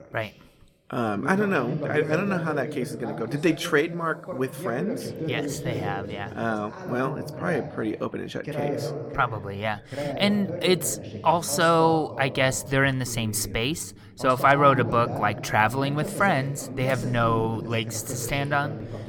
right um i don't know i, I don't know how that case is going to go did they trademark with friends yes they have yeah oh uh, well it's probably a pretty open and shut case probably yeah and it's also, I guess they're in the same space. So if I wrote a book like Traveling with Friends, they have no legs to stand on.